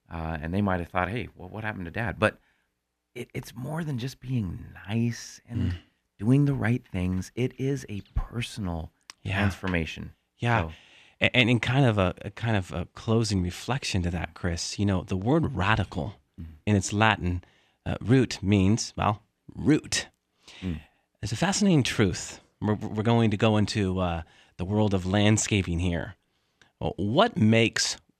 And they might have thought, hey, well, what happened to dad? But it's more than just being nice and. Mm -hmm. Doing the right things, it is a personal transformation. Yeah, yeah. So. and in kind of a, a kind of a closing reflection to that, Chris. You know, the word "radical," mm-hmm. in its Latin uh, root, means well, root. Mm. It's a fascinating truth. We're, we're going to go into uh, the world of landscaping here. Well, what makes